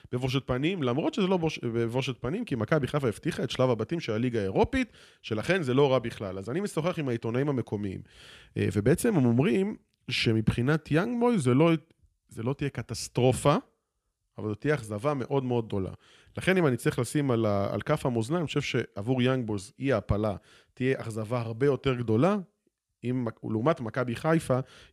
בבושת פנים, למרות שזה לא בוש, בבושת פנים, כי מכבי חיפה הבטיחה את שלב הבתים של הליגה האירופית, שלכן זה לא רע בכלל. אז אני משוחח עם העיתונאים המקומיים, אה, ובעצם הם אומרים שמבחינת יאנג לא, מוי זה לא תהיה קטסטרופה. אבל זו תהיה אכזבה מאוד מאוד גדולה. לכן אם אני צריך לשים על כף המאזנה, אני חושב שעבור יאנגבוז אי ההפלה תהיה אכזבה הרבה יותר גדולה, אם, לעומת מכבי חיפה,